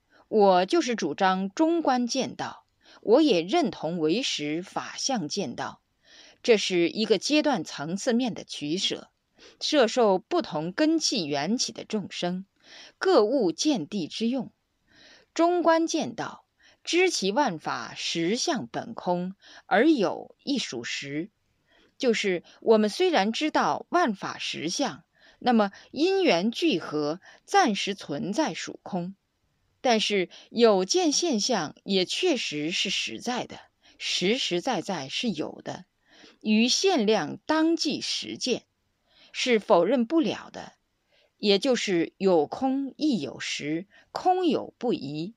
，我就是主张中观见道，我也认同唯识法相见道，这是一个阶段层次面的取舍，摄受不同根器缘起的众生，各物见地之用，中观见道。知其万法实相本空，而有亦属实。就是我们虽然知道万法实相，那么因缘聚合暂时存在属空，但是有见现象也确实是实在的，实实在在是有的，与限量当即实践，是否认不了的。也就是有空亦有时，空有不疑。